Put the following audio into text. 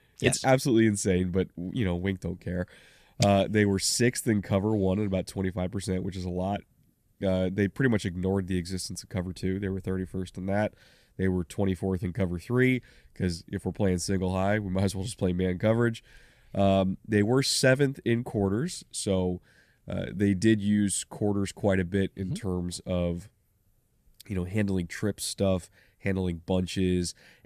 it's absolutely insane but you know wink don't care uh they were sixth in cover one at about 25 percent which is a lot uh they pretty much ignored the existence of cover two they were 31st in that they were 24th in cover three because if we're playing single high we might as well just play man coverage um they were seventh in quarters so uh, they did use quarters quite a bit in mm-hmm. terms of you know, handling trip stuff, handling bunches,